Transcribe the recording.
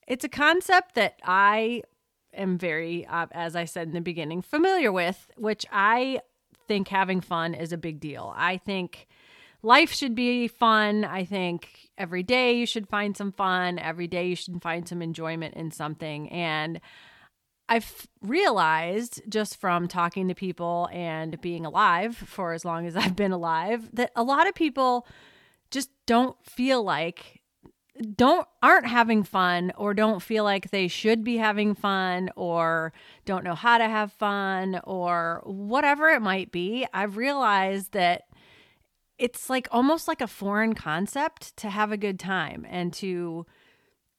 it's a concept that I am very as I said in the beginning, familiar with, which I Think having fun is a big deal. I think life should be fun. I think every day you should find some fun. Every day you should find some enjoyment in something. And I've realized just from talking to people and being alive for as long as I've been alive that a lot of people just don't feel like. Don't aren't having fun, or don't feel like they should be having fun, or don't know how to have fun, or whatever it might be. I've realized that it's like almost like a foreign concept to have a good time and to